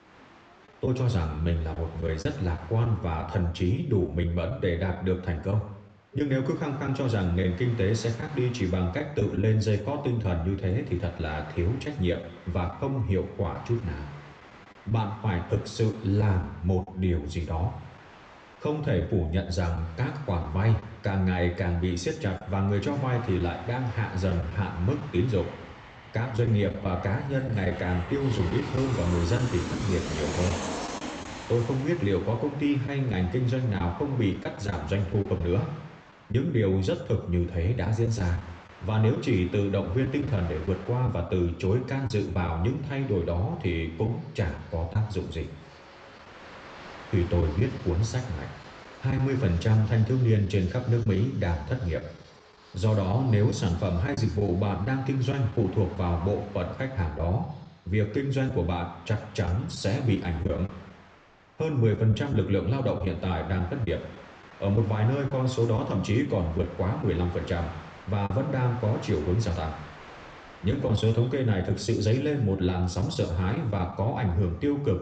tôi cho rằng mình là một người rất lạc quan và thần chí đủ minh mẫn để đạt được thành công nhưng nếu cứ khăng khăng cho rằng nền kinh tế sẽ khác đi chỉ bằng cách tự lên dây có tinh thần như thế thì thật là thiếu trách nhiệm và không hiệu quả chút nào bạn phải thực sự làm một điều gì đó không thể phủ nhận rằng các khoản vay càng ngày càng bị siết chặt và người cho vay thì lại đang hạ dần hạn mức tín dụng các doanh nghiệp và cá nhân ngày càng tiêu dùng ít hơn và người dân thì thất nghiệp nhiều hơn tôi không biết liệu có công ty hay ngành kinh doanh nào không bị cắt giảm doanh thu không nữa những điều rất thực như thế đã diễn ra, và nếu chỉ tự động viên tinh thần để vượt qua và từ chối can dự vào những thay đổi đó thì cũng chả có tác dụng gì. Khi tôi viết cuốn sách này, 20% thanh thiếu niên trên khắp nước Mỹ đang thất nghiệp. Do đó, nếu sản phẩm hay dịch vụ bạn đang kinh doanh phụ thuộc vào bộ phận khách hàng đó, việc kinh doanh của bạn chắc chắn sẽ bị ảnh hưởng. Hơn 10% lực lượng lao động hiện tại đang thất nghiệp ở một vài nơi con số đó thậm chí còn vượt quá 15% và vẫn đang có chiều hướng gia tăng. Những con số thống kê này thực sự dấy lên một làn sóng sợ hãi và có ảnh hưởng tiêu cực